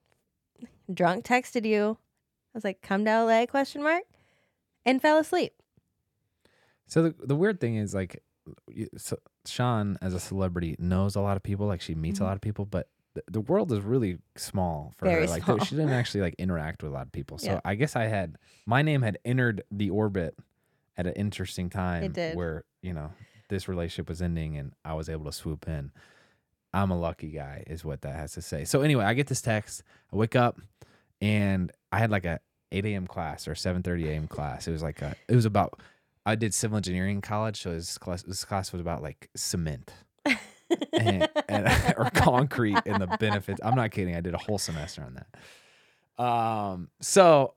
i drunk texted you i was like come to la question mark and fell asleep so the, the weird thing is like so sean as a celebrity knows a lot of people like she meets mm-hmm. a lot of people but th- the world is really small for Very her like small. she didn't actually like interact with a lot of people so yeah. i guess i had my name had entered the orbit. At an interesting time where you know this relationship was ending, and I was able to swoop in, I'm a lucky guy, is what that has to say. So anyway, I get this text. I wake up, and I had like a eight a. m. class or seven thirty a. m. class. It was like a, it was about I did civil engineering in college, so this class, this class was about like cement and, and, or concrete and the benefits. I'm not kidding. I did a whole semester on that. Um, so